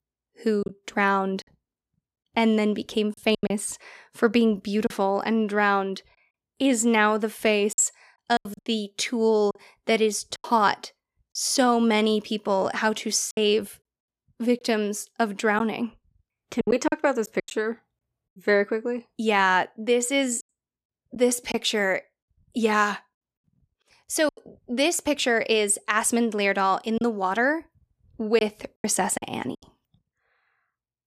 who drowned and then became famous for being beautiful and drowned is now the face of the tool that is taught so many people how to save victims of drowning. Can we talk about this picture very quickly? Yeah, this is this picture. Yeah. So this picture is Asmund Lydahl in the water with Recessa Annie.